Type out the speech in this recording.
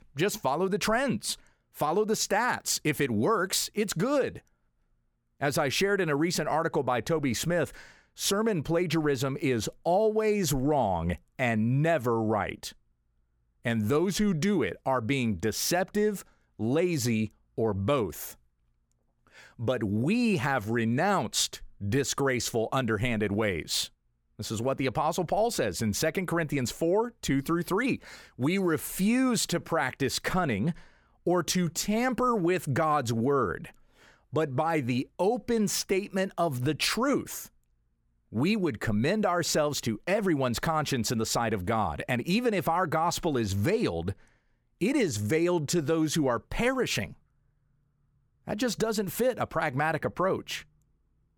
Just follow the trends. Follow the stats. If it works, it's good. As I shared in a recent article by Toby Smith, sermon plagiarism is always wrong and never right. And those who do it are being deceptive, lazy, or both. But we have renounced disgraceful, underhanded ways. This is what the Apostle Paul says in 2 Corinthians 4 2 through 3. We refuse to practice cunning. Or to tamper with God's word, but by the open statement of the truth, we would commend ourselves to everyone's conscience in the sight of God. And even if our gospel is veiled, it is veiled to those who are perishing. That just doesn't fit a pragmatic approach.